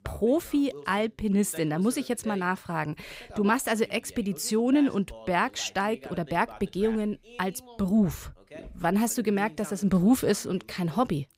Profi-Alpinistin. Da muss ich jetzt mal nachfragen. Du machst also Expeditionen und Bergsteig oder Bergbegehungen als Beruf. Wann hast du gemerkt, dass das ein Beruf ist und kein Hobby?